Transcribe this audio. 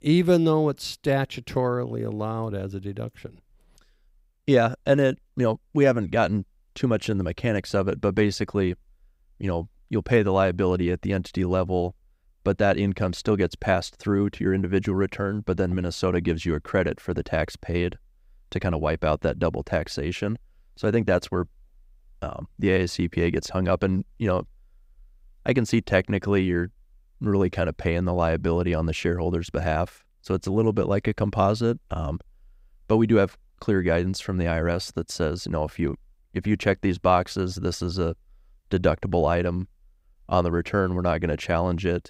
even though it's statutorily allowed as a deduction yeah and it you know we haven't gotten too much in the mechanics of it but basically you know You'll pay the liability at the entity level, but that income still gets passed through to your individual return. But then Minnesota gives you a credit for the tax paid to kind of wipe out that double taxation. So I think that's where um, the ASCPA gets hung up. And you know, I can see technically you're really kind of paying the liability on the shareholders' behalf. So it's a little bit like a composite. Um, but we do have clear guidance from the IRS that says you know if you, if you check these boxes, this is a deductible item. On the return, we're not going to challenge it.